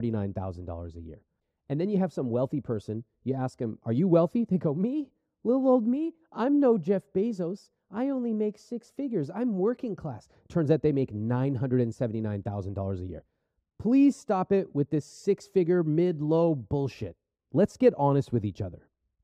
year. And then you have some wealthy person, you ask him, Are you wealthy? They go, Me? Little old me? I'm no Jeff Bezos. I only make six figures. I'm working class. Turns out they make $979,000 a year. Please stop it with this six-figure mid-low bullshit. Let's get honest with each other.